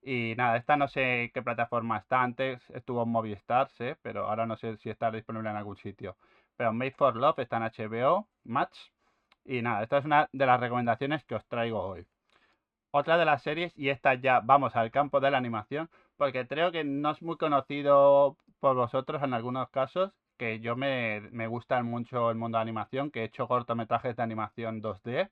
Y nada, esta no sé qué plataforma está. Antes estuvo en Movistar, eh, pero ahora no sé si está disponible en algún sitio. Pero Made for Love está en HBO, Match. Y nada, esta es una de las recomendaciones que os traigo hoy. Otra de las series, y esta ya vamos al campo de la animación, porque creo que no es muy conocido por vosotros en algunos casos, que yo me, me gusta mucho el mundo de animación, que he hecho cortometrajes de animación 2D.